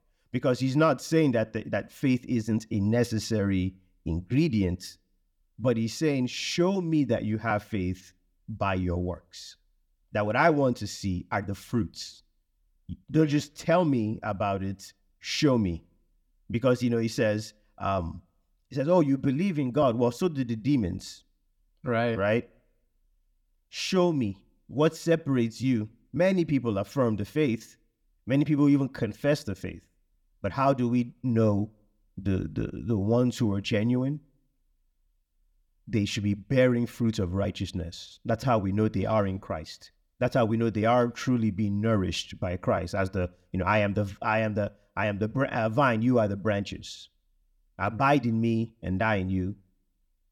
because he's not saying that, the, that faith isn't a necessary ingredient, but he's saying, show me that you have faith by your works. that what i want to see are the fruits. don't just tell me about it. show me. because, you know, he says, um, he says, oh, you believe in god. well, so do the demons. right, right. show me what separates you. many people affirm the faith. many people even confess the faith. But how do we know the, the, the ones who are genuine? They should be bearing fruits of righteousness. That's how we know they are in Christ. That's how we know they are truly being nourished by Christ. As the you know, I am the I am the I am the uh, vine. You are the branches. Abide in me, and I in you.